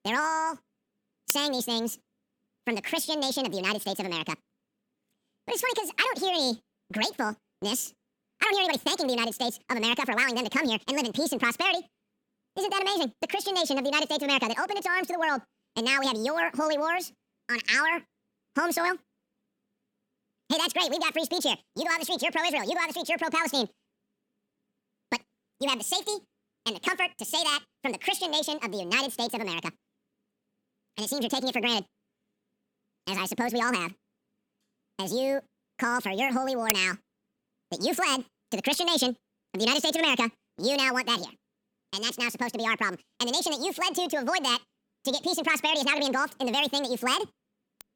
they're all saying these things from the Christian nation of the United States of America. But it's funny because I don't hear any gratefulness. I don't hear anybody thanking the United States of America for allowing them to come here and live in peace and prosperity. Isn't that amazing? The Christian nation of the United States of America that opened its arms to the world, and now we have your holy wars on our home soil. Hey, that's great. We've got free speech here. You go out in the streets, you're pro Israel. You go out in the streets, you're pro Palestine. You have the safety and the comfort to say that from the Christian nation of the United States of America. And it seems you're taking it for granted, as I suppose we all have, as you call for your holy war now that you fled to the Christian nation of the United States of America. You now want that here and that's now supposed to be our problem. And the nation that you fled to to avoid that, to get peace and prosperity is now going to be engulfed in the very thing that you fled.